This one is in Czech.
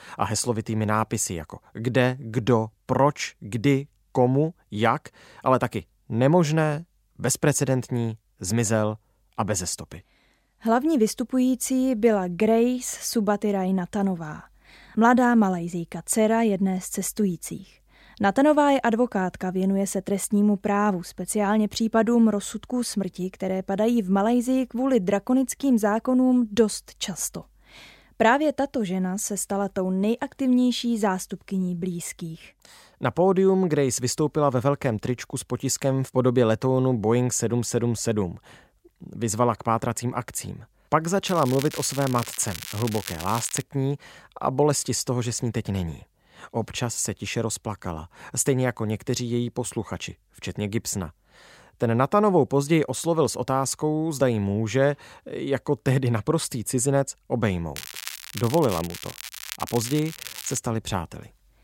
a heslovitými nápisy jako kde, kdo, proč, kdy, komu, jak, ale taky nemožné, bezprecedentní, zmizel a beze stopy. Hlavní vystupující byla Grace Subatiraj Natanová, mladá malejzíka dcera jedné z cestujících. Natanová je advokátka, věnuje se trestnímu právu, speciálně případům rozsudků smrti, které padají v Malajzii kvůli drakonickým zákonům dost často. Právě tato žena se stala tou nejaktivnější zástupkyní blízkých. Na pódium Grace vystoupila ve velkém tričku s potiskem v podobě letounu Boeing 777. Vyzvala k pátracím akcím. Pak začala mluvit o své matce, hluboké lásce k ní a bolesti z toho, že s ní teď není. Občas se tiše rozplakala, stejně jako někteří její posluchači, včetně Gipsna. Ten Natanovou později oslovil s otázkou: Zda ji může, jako tehdy naprostý cizinec, obejmout. Dovolila mu to. A později se stali přáteli.